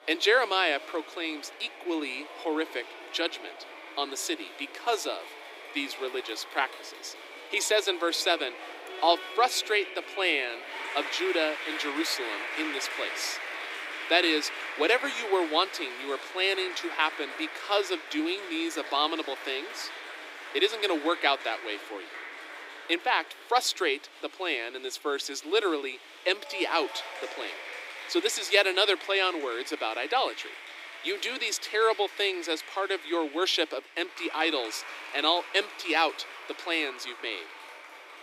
And Jeremiah proclaims equally horrific judgment on the city because of these religious practices. He says in verse 7. I'll frustrate the plan of Judah and Jerusalem in this place. That is, whatever you were wanting, you were planning to happen because of doing these abominable things, it isn't going to work out that way for you. In fact, frustrate the plan in this verse is literally empty out the plan. So, this is yet another play on words about idolatry. You do these terrible things as part of your worship of empty idols, and I'll empty out the plans you've made.